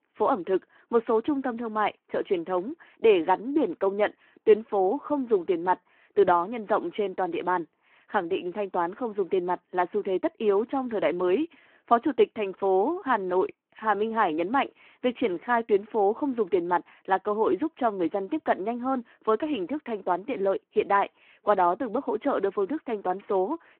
phố ẩm thực một số trung tâm thương mại chợ truyền thống để gắn biển công nhận tuyến phố không dùng tiền mặt từ đó nhân rộng trên toàn địa bàn khẳng định thanh toán không dùng tiền mặt là xu thế tất yếu trong thời đại mới phó chủ tịch thành phố hà nội hà minh hải nhấn mạnh việc triển khai tuyến phố không dùng tiền mặt là cơ hội giúp cho người dân tiếp cận nhanh hơn với các hình thức thanh toán tiện lợi hiện đại qua đó từng bước hỗ trợ đưa phương thức thanh toán số